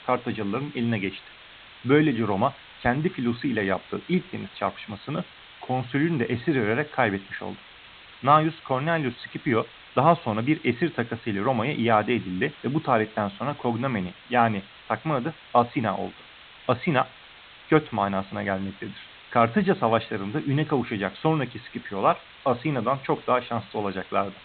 Kartacalıların eline geçti. Böylece Roma kendi filosu ile yaptığı ilk deniz çarpışmasını konsülün de esir vererek kaybetmiş oldu. Naius Cornelius Scipio daha sonra bir esir takası ile Roma'ya iade edildi ve bu tarihten sonra Cognomeni yani takma adı Asina oldu. Asina göt manasına gelmektedir. Kartaca savaşlarında üne kavuşacak sonraki skipiyorlar, Asina'dan çok daha şanslı olacaklardı.